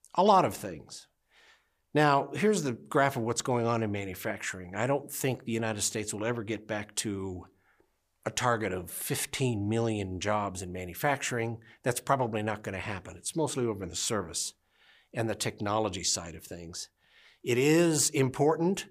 a lot of things now here's the graph of what's going on in manufacturing i don't think the united states will ever get back to a target of 15 million jobs in manufacturing that's probably not going to happen it's mostly over in the service and the technology side of things it is important